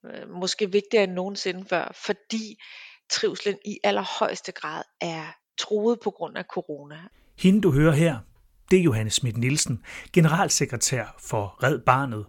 måske vigtigere end nogensinde før, fordi trivslen i allerhøjeste grad er truet på grund af corona. Hende du hører her, det er Johannes Smidt nielsen generalsekretær for Red Barnet.